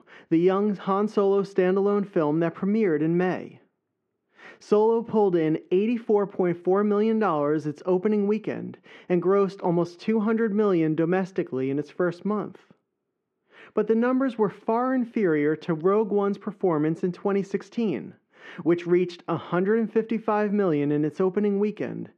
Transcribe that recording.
the young han solo standalone film that premiered in may solo pulled in 84.4 million dollars its opening weekend and grossed almost 200 million domestically in its first month but the numbers were far inferior to Rogue One's performance in 2016, which reached $155 million in its opening weekend